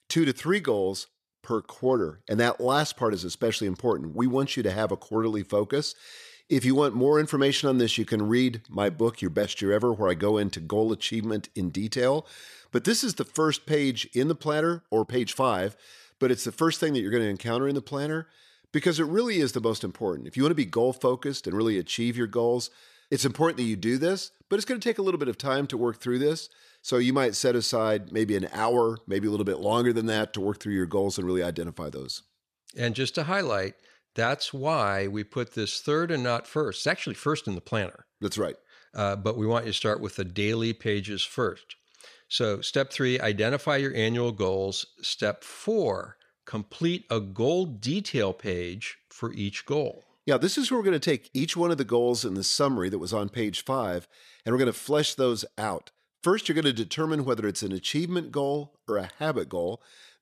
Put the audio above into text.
two to three goals per quarter. And that last part is especially important. We want you to have a quarterly focus. If you want more information on this, you can read my book, Your Best Year Ever, where I go into goal achievement in detail. But this is the first page in the planner or page five, but it's the first thing that you're going to encounter in the planner because it really is the most important. If you want to be goal focused and really achieve your goals, it's important that you do this, but it's going to take a little bit of time to work through this. So you might set aside maybe an hour, maybe a little bit longer than that to work through your goals and really identify those. And just to highlight, that's why we put this third and not first. It's actually first in the planner. That's right. Uh, but we want you to start with the daily pages first. So, step three, identify your annual goals. Step four, complete a goal detail page for each goal. Yeah, this is where we're going to take each one of the goals in the summary that was on page five, and we're going to flesh those out. First, you're going to determine whether it's an achievement goal or a habit goal.